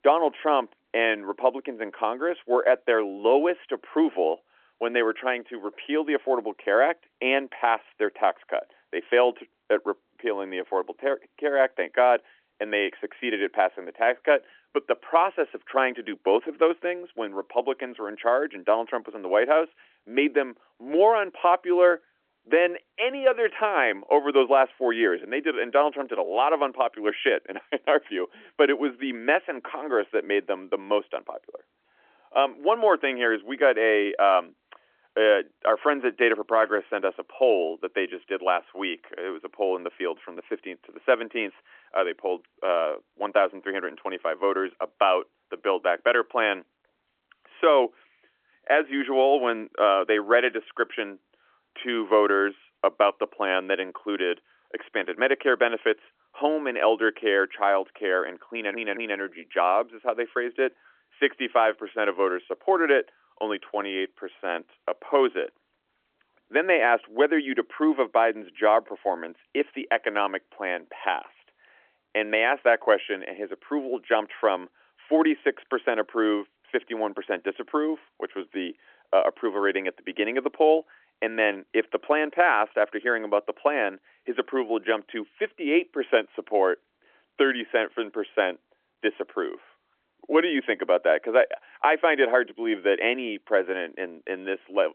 Donald Trump and Republicans in Congress were at their lowest approval when they were trying to repeal the Affordable Care Act and pass their tax cut. They failed at repealing the Affordable Care Act. Thank God. And they succeeded at passing the tax cut. But the process of trying to do both of those things when Republicans were in charge and Donald Trump was in the White House made them more unpopular than any other time over those last four years. And they did, and Donald Trump did a lot of unpopular shit in, in our view. But it was the mess in Congress that made them the most unpopular. Um, one more thing here is we got a. Um, uh, our friends at Data for Progress sent us a poll that they just did last week. It was a poll in the field from the 15th to the 17th. Uh, they polled uh, 1,325 voters about the Build Back Better plan. So, as usual, when uh, they read a description to voters about the plan that included expanded Medicare benefits, home and elder care, child care, and clean energy jobs, is how they phrased it. 65% of voters supported it. Only 28% oppose it. Then they asked whether you'd approve of Biden's job performance if the economic plan passed. And they asked that question, and his approval jumped from 46% approve, 51% disapprove, which was the uh, approval rating at the beginning of the poll. And then if the plan passed after hearing about the plan, his approval jumped to 58% support, 37% disapprove what do you think about that? because I, I find it hard to believe that any president in, in this le-